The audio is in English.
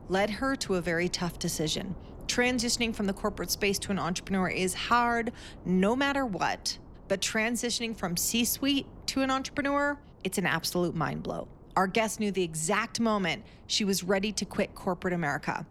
led her to a very tough decision. Transitioning from the corporate space to an entrepreneur is hard no matter what, but transitioning from C suite to an entrepreneur, it's an absolute mind blow. Our guest knew the exact moment she was ready to quit corporate America.